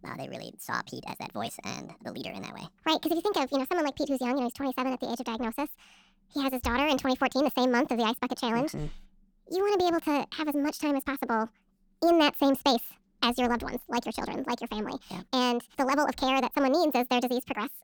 uh, they really saw Pete as that voice and the leader in that way. Right, because if you think of you know someone like Pete, who's young, you know he's 27 at the age of diagnosis. He has his daughter in 2014, the same month of the Ice Bucket Challenge. Mm-hmm. You want to be able to have as much time as possible in that same space. As your loved ones, like your children, like your family. Yeah. And the level of care that someone needs as their disease progresses,